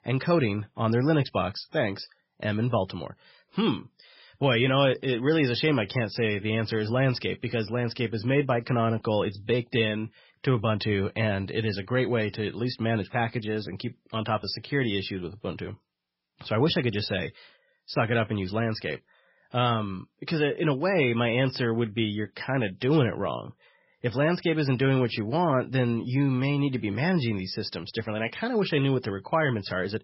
and coding on their Linux box? Thanks, M in Baltimore. Hmm, boy, you know it really is a shame I can't say the answer is Landscape because Landscape is made by Canonical. It's baked in to Ubuntu, and it is a great way to at least manage packages and keep on top of security issues with Ubuntu. So I wish I could just say, suck it up and use Landscape um because in a way my answer would be you're kind of doing it wrong if landscape isn't doing what you want then you may need to be managing these systems differently and i kind of wish i knew what the requirements are is it